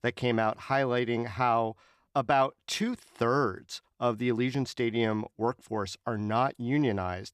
that came out highlighting how about two-thirds of the Elysian Stadium workforce are not